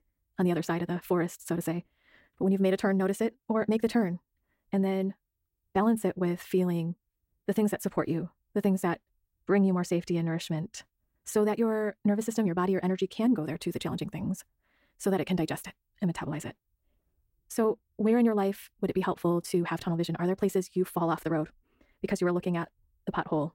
on the other side of the forest, so to say. But when you've made a turn, notice it or make the turn and then balance it with feeling the things that support you, the things that. Bring you more safety and nourishment so that your nervous system, your body, your energy can go there to the challenging things so that it can digest it and metabolize it. So, where in your life would it be helpful to have tunnel vision? Are there places you fall off the road because you were looking at the pothole